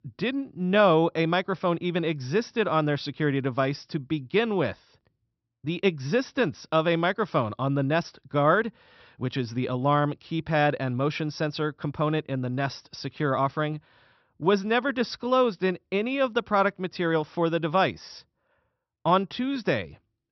didn't know a microphone even existed on their security device to begin with. The existence of a microphone on the Nest Guard, which is the alarm keypad and motion sensor component in the Nest Secure offering, was never disclosed in any of the product material for the device. On Tuesday,